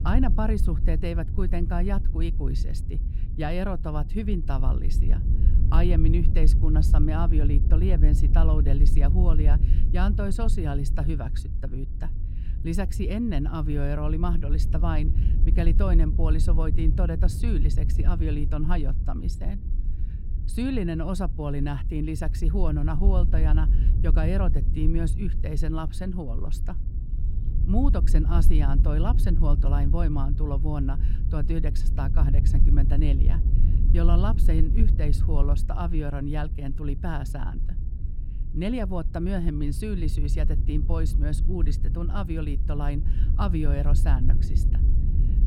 Aina parisuhteet eivät kuitenkaan jatku ikuisesti ja erot ovat hyvin tavallisia. Aiemmin yhteiskunnassamme avioliitto lievensi taloudellisia huolia ja antoi sosiaalista hyväksyttävyyttä. Lisäksi ennen avioeroa oli mahdollista vain, mikäli toinen puoliso voitiin todeta syylliseksi avioliiton hajottamiseen. Syyllinen osapuoli nähtiin lisäksi huonona huoltajana, joka erotettiin myös yhteisen lapsen huollosta. Muutoksen asiaan toi lapsenhuoltolain voimaantulo vuonna 1984, jolloin lapsen yhteishuollosta avioeron jälkeen tuli pääsääntö. Neljä vuotta myöhemmin syyllisyys jätettiin pois myös uudistetun avioliittolain avioerosäännöksistä.